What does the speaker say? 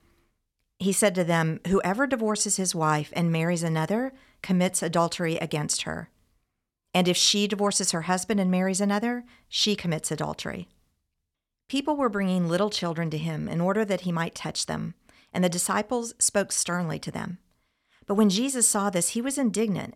He said to them, Whoever divorces his wife and marries another commits adultery against her. And if she divorces her husband and marries another, she commits adultery. People were bringing little children to him in order that he might touch them, and the disciples spoke sternly to them. But when Jesus saw this, he was indignant